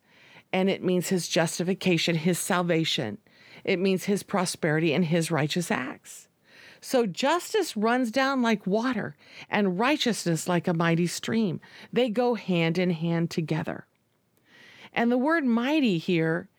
and it means his justification, his salvation. It means his prosperity and his righteous acts. So justice runs down like water and righteousness like a mighty stream. They go hand in hand together. And the word mighty here